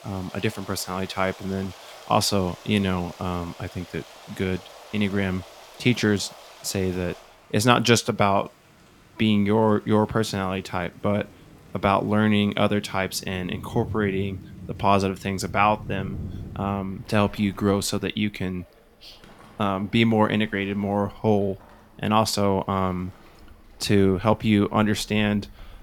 um, a different personality type and then also you know um, i think that good enneagram teachers say that it's not just about being your your personality type but about learning other types and incorporating the positive things about them um, to help you grow, so that you can um, be more integrated, more whole, and also um, to help you understand